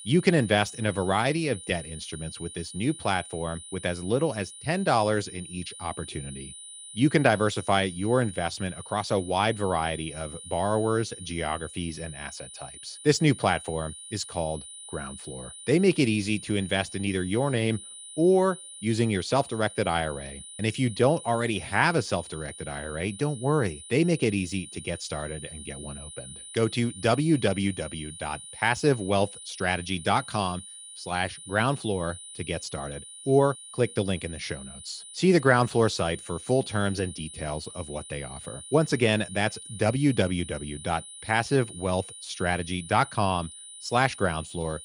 You can invest in a variety of debt instruments with this new platform with as little as $10 in each opportunity. You can diversify your investment across a wide variety of borrowers, geographies, and asset types. This new platform is called ground floor they make it easy to invest in either your name or using your self-directed ira and if you don't already have a self-directed ira don't worry they make it easy to get started and get one opened go to www.passivewealthstrategy.com slash ground floor to get started or click the link in the show notes see the ground floor site for full terms and details of what they offer once again that's www.passivewealthstrategy.com Slash ground floor,